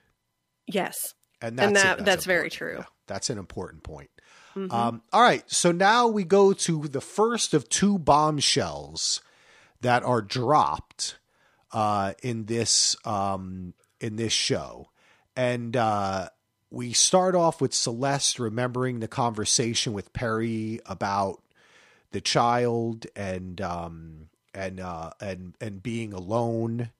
Yes, and that's, and that, it, that's, that's very point. true. Yeah, that's an important point. Mm-hmm. Um, all right, so now we go to the first of two bombshells that are dropped. Uh, in this um, in this show, and uh, we start off with Celeste remembering the conversation with Perry about the child and um, and uh, and and being alone,